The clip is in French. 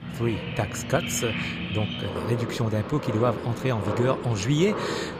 3 Tax Cuts, donc les réductions d'impôts qui doivent entrer en vigueur en